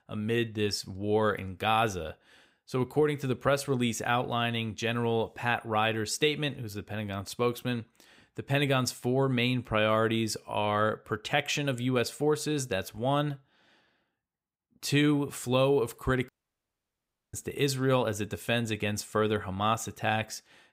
amid this war in Gaza. So according to the press release outlining General Pat Ryder's statement, who's the Pentagon spokesman, the Pentagon's four main priorities are protection of U.S. forces. That's one. Two, flow of critical assistance to Israel as it defends against further Hamas attacks.